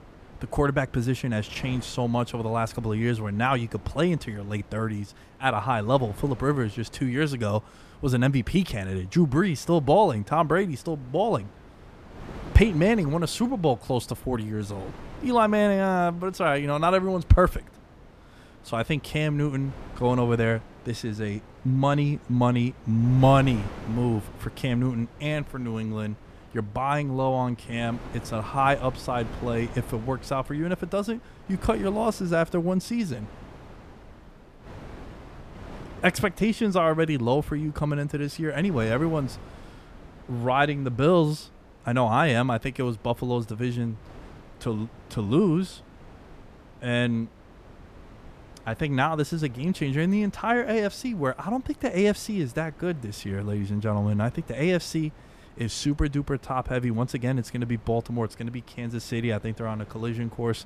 The quarterback position has changed so much over the last couple of years where now you could play into your late 30s at a high level. Philip Rivers just two years ago was an MVP candidate. Drew Brees still balling. Tom Brady still balling. Peyton Manning won a Super Bowl close to 40 years old. Eli Manning, uh, but it's all right. You know, not everyone's perfect. So I think Cam Newton going over there. This is a money, money, money move for Cam Newton and for New England. You're buying low on Cam. It's a high upside play if it works out for you. And if it doesn't, you cut your losses after one season. Expectations are already low for you coming into this year. Anyway, everyone's riding the Bills. I know I am. I think it was Buffalo's division to, to lose. And. I think now this is a game changer in the entire AFC where I don't think the AFC is that good this year, ladies and gentlemen. I think the AFC is super duper top heavy. Once again, it's going to be Baltimore, it's going to be Kansas City. I think they're on a collision course